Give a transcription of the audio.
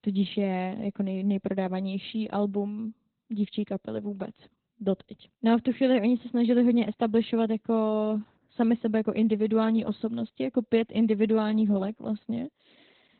Tudíž je jako nej, nejprodávanější album dívčí kapely vůbec. Doteď. No a v tu chvíli oni se snažili hodně establishovat jako sami sebe jako individuální osobnosti, jako pět individuálních holek vlastně.